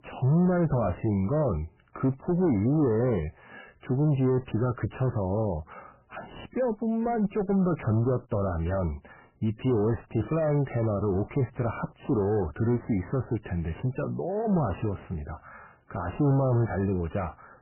정말 더 아쉬운 건그 폭우 이후에 조금 뒤에 비가 그쳐서 한 10여 분만 조금 더 견뎠더라면 E.T.O.S.T. 플라잉 테마를 오케스트라 합주로 들을 수 있었을 텐데 진짜 너무 아쉬웠습니다. 그 아쉬운 마음을 달리고자